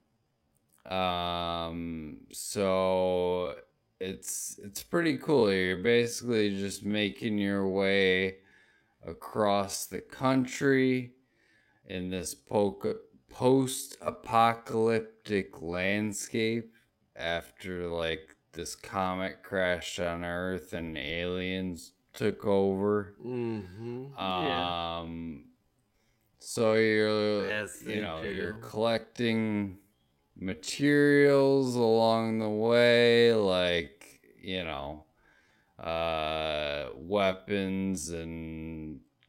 Um, so it's it's pretty cool. You're basically just making your way across the country in this po- post-apocalyptic landscape after like this comet crashed on Earth and aliens took over. Mm-hmm. Um, yeah. So you're yes, you know, you're collecting materials along the way, like, you know, uh weapons and